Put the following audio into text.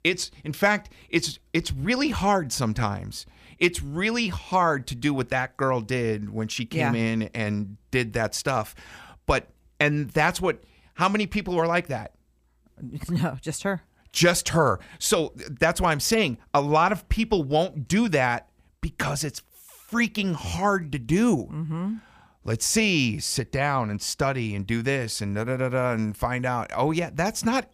It's, in fact, it's it's really hard sometimes. It's really hard to do what that girl did when she came yeah. in and did that stuff. But, and that's what, how many people are like that? No, just her. Just her. So that's why I'm saying a lot of people won't do that because it's freaking hard to do. Mm-hmm. Let's see, sit down and study and do this and da da da da and find out. Oh, yeah, that's not